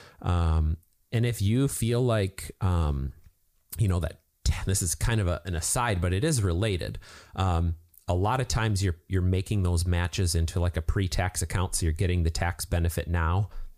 Um, and if you feel like, um, you know, that this is kind of a, an aside, but it is related. Um, a lot of times you're you're making those matches into like a pre-tax account, so you're getting the tax benefit now.